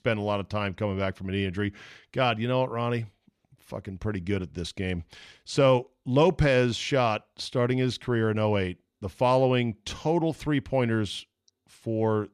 a lot of time coming back from an injury. God, you know what, Ronnie? Fucking pretty good at this game. So Lopez shot, starting his career in 08, the following total three-pointers for